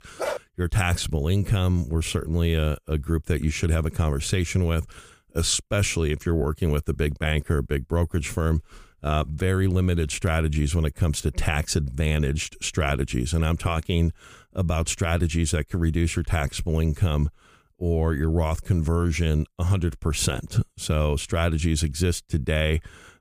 your taxable income, we're certainly a, a group that you should have a conversation with, especially if you're working with a big bank or a big brokerage firm. Uh, very limited strategies when it comes to tax advantaged strategies. And I'm talking about strategies that can reduce your taxable income. Or your Roth conversion, a hundred percent. So strategies exist today